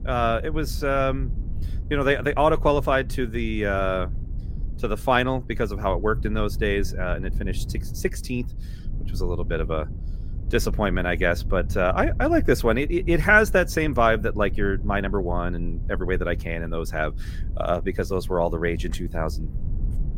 it was um, you know they they auto qualified to the uh, to the final because of how it worked in those days, uh, and it finished sixteenth, which was a little bit of a disappointment, I guess. But uh, I, I like this one. It, it has that same vibe that like you're my number one and every way that I can. And those have, uh, because those were all the rage in